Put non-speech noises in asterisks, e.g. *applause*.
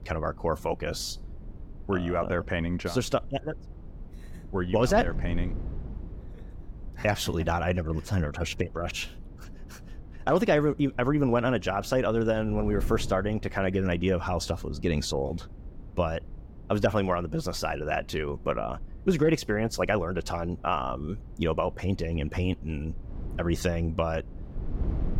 kind of our core focus. Were uh, you out there painting jobs or stuff? Were you was out that? there painting? Absolutely not. I never looked, I never touched a paintbrush. *laughs* I don't think I ever, ever even went on a job site other than when we were first starting to kind of get an idea of how stuff was getting sold. But I was definitely more on the business side of that too. But uh it was a great experience. Like I learned a ton, um, you know, about painting and paint and everything. But